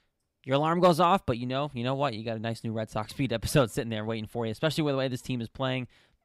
your alarm goes off, but you know, you know what? You got a nice new Red Sox Speed episode sitting there waiting for you, especially with the way this team is playing.